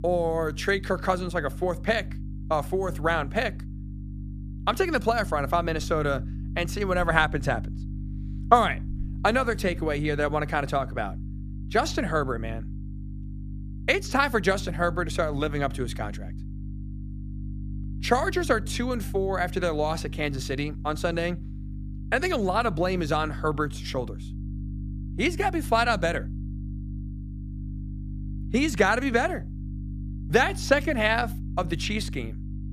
or trade Kirk Cousins like a fourth pick a fourth round pick. I'm taking the playoff front if I'm Minnesota and see whatever happens, happens. All right. Another takeaway here that I want to kind of talk about. Justin Herbert, man. It's time for Justin Herbert to start living up to his contract. Chargers are two and four after their loss at Kansas City on Sunday. I think a lot of blame is on Herbert's shoulders. He's got to be flat out better. He's got to be better. That second half of the Chiefs game